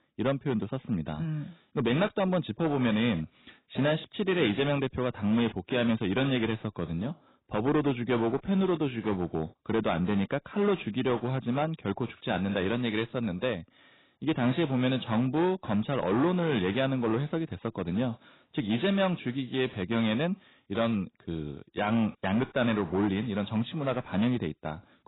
이런 표현도 썼습니다. 음. 맥락도 한번 짚어보면은 지난 (17일에) 이재명 대표가 당무에 복귀하면서 이런 얘기를 했었거든요 법으로도 죽여보고 펜으로도 죽여보고 그래도 안 되니까 칼로 죽이려고 하지만 결코 죽지 않는다 이런 얘기를 했었는데 이게 당시에 보면 정부, 검찰, 언론을 얘기하는 걸로 해석이 됐었거든요. 즉 이재명 죽이기의 배경에는 이런 그양극단으로 몰린 이런 정치 문화가 반영이 돼 있다.